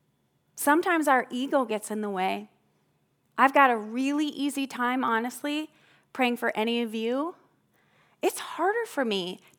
Sometimes our ego gets in the way. I've got a really easy time, honestly, praying for any of you. It's harder for me